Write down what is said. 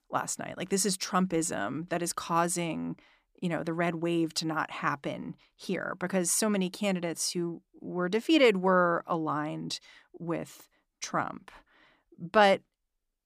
last night. Like, this is Trumpism that is causing you know the red wave to not happen here because so many candidates who were defeated were aligned with Trump but